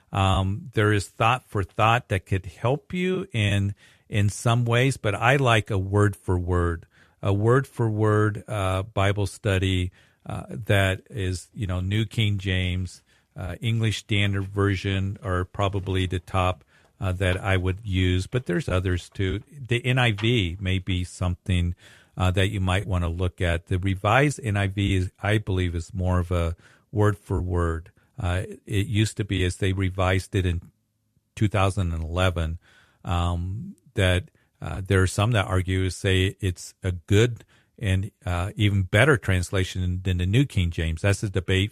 Um, there is thought for thought that could help you in in some ways, but I like a word for word, a word for word uh, Bible study uh, that is, you know, New King James uh, English Standard Version are probably the top uh, that I would use. But there's others too. The NIV may be something. Uh, that you might want to look at the revised NIV. Is, I believe is more of a word for word. Uh, it used to be as they revised it in 2011. Um, that uh, there are some that argue say it's a good and uh, even better translation than the New King James. That's a